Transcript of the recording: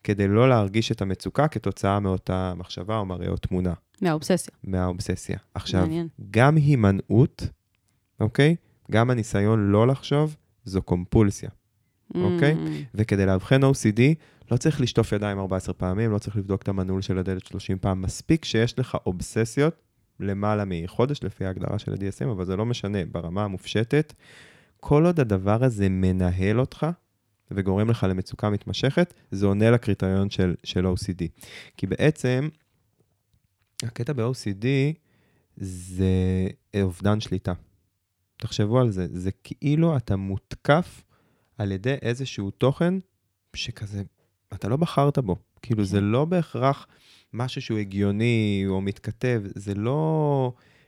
כדי לא להרגיש את המצוקה כתוצאה מאותה מחשבה או מראה או תמונה. מהאובססיה. מהאובססיה. עכשיו, בניאן. גם הימנעות, אוקיי? גם הניסיון לא לחשוב, זו קומפולסיה, mm-hmm. אוקיי? וכדי לאבחן OCD, לא צריך לשטוף ידיים 14 פעמים, לא צריך לבדוק את המנעול של הדלת 30 פעם. מספיק שיש לך אובססיות למעלה מחודש, לפי ההגדרה של ה-DSM, אבל זה לא משנה, ברמה המופשטת, כל עוד הדבר הזה מנהל אותך וגורם לך למצוקה מתמשכת, זה עונה לקריטריון של, של OCD. כי בעצם, הקטע ב-OCD זה אובדן שליטה. תחשבו על זה, זה כאילו אתה מותקף על ידי איזשהו תוכן שכזה, אתה לא בחרת בו. כאילו, זה לא בהכרח משהו שהוא הגיוני או מתכתב, זה לא...